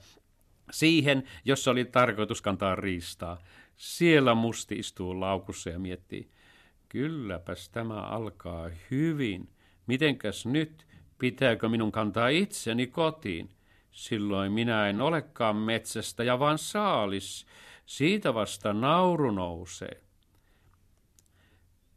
siihen, jossa oli tarkoitus kantaa riistaa. Siellä musti istuu laukussa ja miettii, kylläpäs tämä alkaa hyvin. Mitenkäs nyt, pitääkö minun kantaa itseni kotiin? Silloin minä en olekaan metsästä ja vaan saalis. Siitä vasta nauru